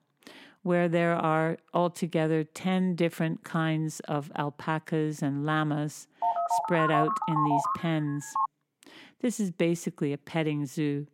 Where there are altogether 10 different kinds of alpacas and llamas spread out in these pens. This is basically a petting zoo,